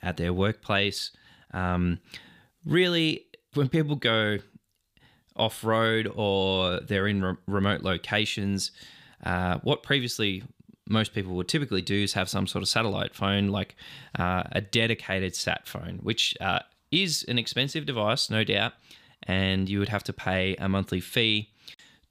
at their workplace. Um, Really, when people go off road or they're in re- remote locations, uh, what previously most people would typically do is have some sort of satellite phone, like uh, a dedicated sat phone, which uh, is an expensive device, no doubt, and you would have to pay a monthly fee